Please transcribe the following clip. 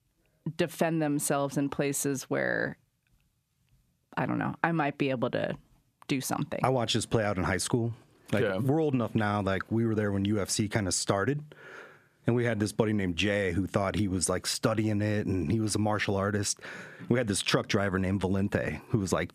defend themselves in places where, I don't know, I might be able to do something. I watched this play out in high school. Like, yeah. we're old enough now like we were there when ufc kind of started and we had this buddy named jay who thought he was like studying it and he was a martial artist we had this truck driver named valente who was like